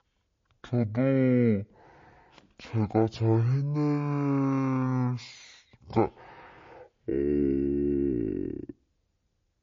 저도 제가 잘 해낼 그니까 어~